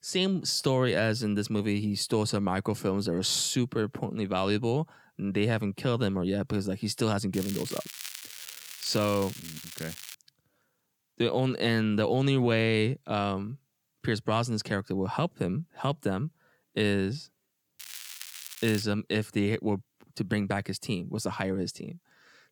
same story as in this movie he stole some microfilms that were super importantly valuable and they haven't killed him or yet because like he still hasn't given those up so okay the only, and the only way um, pierce brosnan's character will help him help them is is um, if they were to bring back his team was to hire his team,